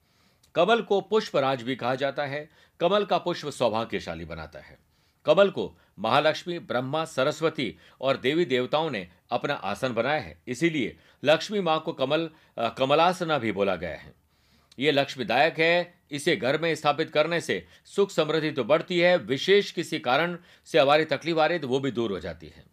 कमल को पुष्प राज भी कहा जाता है कमल का पुष्प सौभाग्यशाली बनाता है कमल को महालक्ष्मी ब्रह्मा सरस्वती और देवी देवताओं ने अपना आसन बनाया है इसीलिए लक्ष्मी मां को कमल कमलासना भी बोला गया है यह लक्ष्मीदायक है इसे घर में स्थापित करने से सुख समृद्धि तो बढ़ती है विशेष किसी कारण से हमारी तकलीफ आ रही तो वो भी दूर हो जाती है